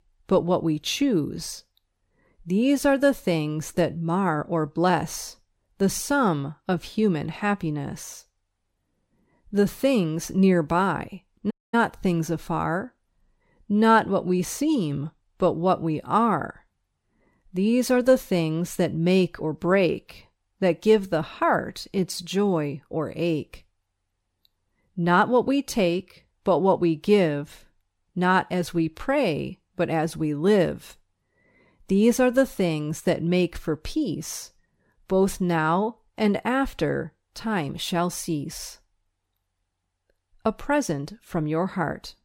but what we choose. These are the things that mar or bless the sum of human happiness. The things nearby, not things afar. Not what we seem, but what we are. These are the things that make or break, that give the heart its joy or ache. Not what we take, but what we give. Not as we pray, but as we live. These are the things that make for peace, both now and after time shall cease. A present from your heart.